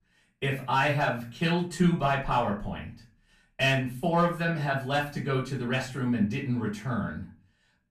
if I have killed two by PowerPoint, and four of them have left to go to the restroom and didn't return,